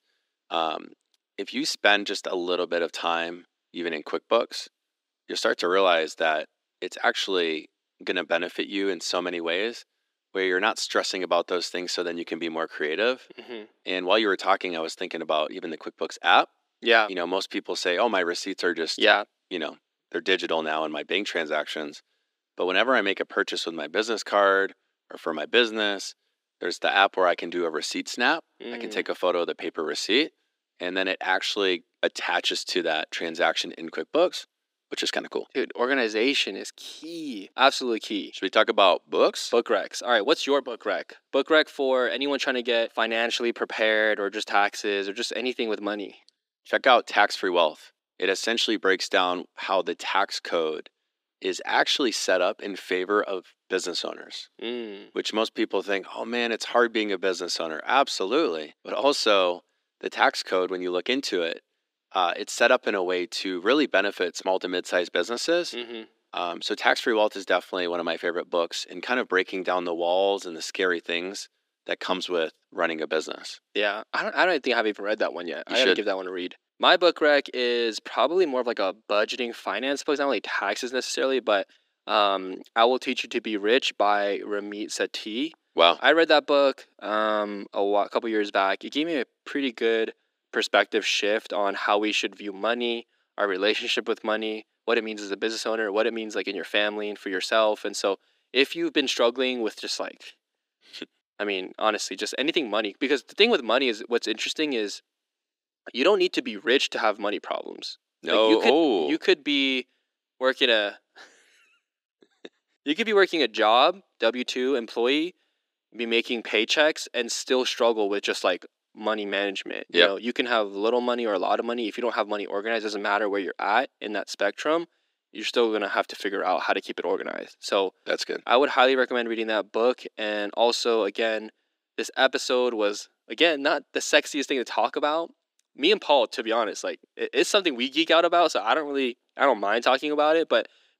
um, if you spend just a little bit of time even in quickbooks you'll start to realize that it's actually going to benefit you in so many ways where you're not stressing about those things so then you can be more creative mm-hmm. and while you were talking i was thinking about even the quickbooks app yeah you know most people say oh my receipts are just yeah you know they're digital now in my bank transactions but whenever i make a purchase with my business card or for my business. There's the app where I can do a receipt snap. Mm. I can take a photo of the paper receipt and then it actually attaches to that transaction in QuickBooks, which is kind of cool. Dude, organization is key. Absolutely key. Should we talk about books? Book racks. All right, what's your book rack? Book rack for anyone trying to get financially prepared or just taxes or just anything with money. Check out Tax-Free Wealth. It essentially breaks down how the tax code is actually set up in favor of Business owners, mm. which most people think, oh man, it's hard being a business owner. Absolutely, but also the tax code. When you look into it, uh, it's set up in a way to really benefit small to mid-sized businesses. Mm-hmm. Um, so, Tax Free Wealth is definitely one of my favorite books and kind of breaking down the walls and the scary things that comes with running a business. Yeah, I don't, I don't think I've even read that one yet. You I gotta should give that one a read. My book rec is probably more of like a budgeting finance book, it's not only taxes necessarily, but. Um, I will teach you to be rich by Ramit Sati. Wow, I read that book um a, lot, a couple of years back. It gave me a pretty good perspective shift on how we should view money, our relationship with money, what it means as a business owner, what it means like in your family and for yourself. And so, if you've been struggling with just like, I mean, honestly, just anything money, because the thing with money is what's interesting is you don't need to be rich to have money problems. No, like you, could, oh. you could be working a you could be working a job, W 2 employee, be making paychecks and still struggle with just like money management. Yep. You know, you can have little money or a lot of money. If you don't have money organized, it doesn't matter where you're at in that spectrum, you're still going to have to figure out how to keep it organized. So that's good. I would highly recommend reading that book. And also, again, this episode was, again, not the sexiest thing to talk about. Me and Paul, to be honest, like it's something we geek out about. So I don't really, I don't mind talking about it. But